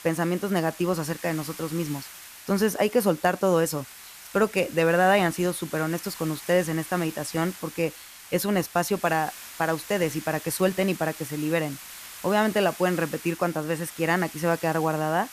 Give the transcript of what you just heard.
pensamientos negativos acerca de nosotros mismos entonces hay que soltar todo eso espero que de verdad hayan sido súper honestos con ustedes en esta meditación porque es un espacio para para ustedes y para que suelten y para que se liberen obviamente la pueden repetir cuantas veces quieran aquí se va a quedar guardada